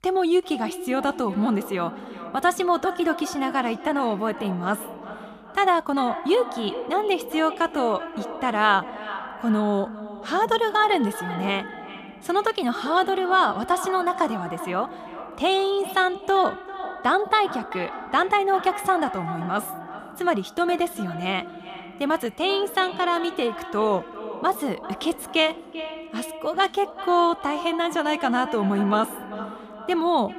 ても勇気が必要だと思うんですよ。私もドキドキしながら行ったのを覚えています。ただ、この勇気、なんで必要かと言ったら、このハードルがあるんですよね。その時のハードルは、私の中ではですよ。店員さんと団体客、団体のお客さんだと思います。つまり人目ですよね。で、まず店員さんから見ていくと、まず受付。あそこが結構大変なんじゃないかなと思いますでも